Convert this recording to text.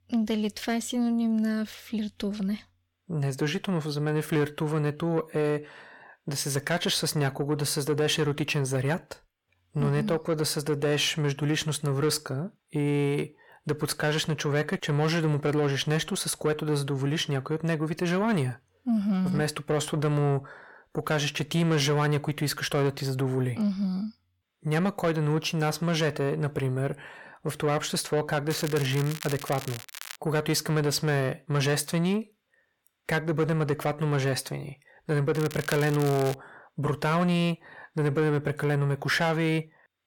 Дали това е синоним на флиртуване? Нездължително за мен флиртуването е да се закачаш с някого, да създадеш еротичен заряд, но mm-hmm. не толкова да създадеш междуличностна връзка и да подскажеш на човека, че можеш да му предложиш нещо, с което да задоволиш някой от неговите желания. Mm-hmm. Вместо просто да му покажеш, че ти имаш желания, които искаш той да ти задоволи. Mm-hmm. Няма кой да научи нас мъжете, например, в това общество как да се държим адекватно. Когато искаме да сме мъжествени, как да бъдем адекватно мъжествени? Да не бъдем прекалено брутални, да не бъдем прекалено мекушави,